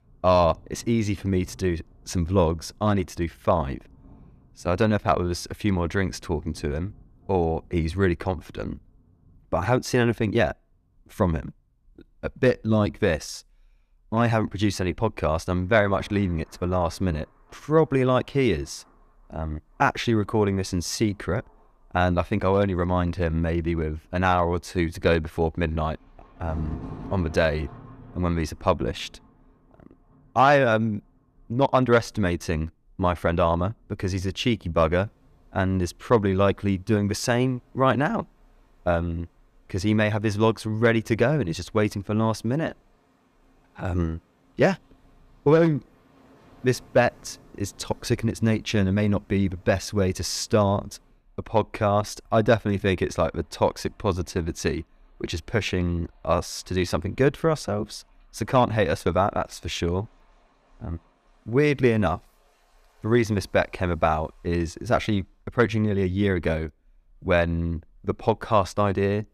ah, oh, it's easy for me to do some vlogs. i need to do five. so i don't know if that was a few more drinks talking to him or he's really confident. but i haven't seen anything yet from him. a bit like this. i haven't produced any podcast. i'm very much leaving it to the last minute. probably like he is. I'm actually recording this in secret. And I think I'll only remind him maybe with an hour or two to go before midnight um, on the day and when these are published. Um, I am not underestimating my friend Armour because he's a cheeky bugger and is probably likely doing the same right now because um, he may have his vlogs ready to go and he's just waiting for the last minute. Um, yeah, although this bet is toxic in its nature and it may not be the best way to start. The podcast. I definitely think it's like the toxic positivity, which is pushing us to do something good for ourselves. So can't hate us for that. That's for sure. Um, weirdly enough, the reason this bet came about is it's actually approaching nearly a year ago when the podcast idea